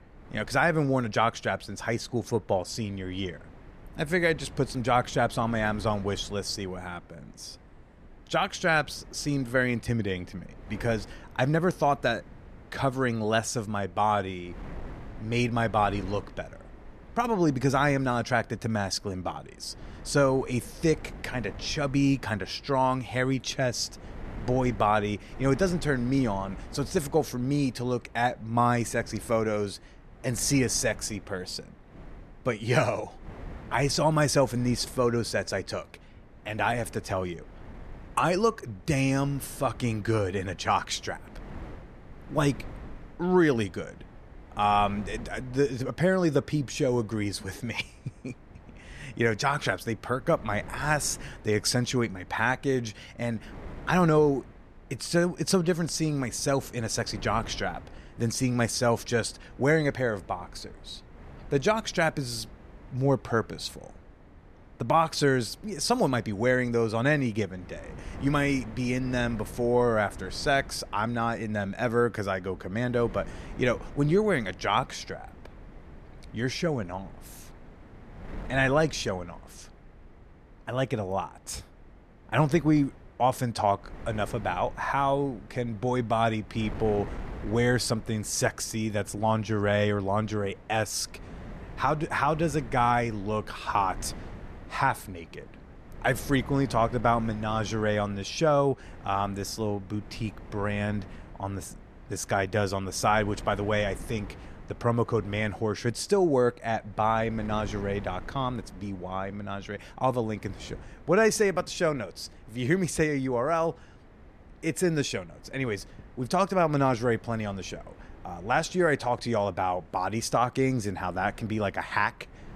you know because i haven't worn a jockstrap since high school football senior year i figured i'd just put some jockstraps on my amazon wishlist see what happens jockstraps seemed very intimidating to me because i've never thought that covering less of my body made my body look better probably because i am not attracted to masculine bodies so a thick kind of chubby kind of strong hairy chest boy body you know it doesn't turn me on so it's difficult for me to look at my sexy photos and see a sexy person but yo i saw myself in these photo sets i took and i have to tell you i look damn fucking good in a jock strap like really good um the, apparently the peep show agrees with me you know jock straps they perk up my ass they accentuate my package and I don't know it's so it's so different seeing myself in a sexy jock strap than seeing myself just wearing a pair of boxers. The jock strap is more purposeful. The boxers, someone might be wearing those on any given day. You might be in them before or after sex. I'm not in them ever cuz I go commando, but you know, when you're wearing a jock strap, you're showing off. And I like showing off. I like it a lot. I don't think we Often talk enough about how can boy body people wear something sexy that's lingerie or lingerie esque? How do, how does a guy look hot half naked? I've frequently talked about menagerie on this show, um, this little boutique brand on this this guy does on the side. Which by the way, I think. The promo code manhorse should still work at buymenagerie.com. That's B Y Menagerie. I'll have a link in the show. What did I say about the show notes? If you hear me say a URL, it's in the show notes. Anyways, we've talked about menagerie plenty on the show. Uh, last year, I talked to y'all about body stockings and how that can be like a hack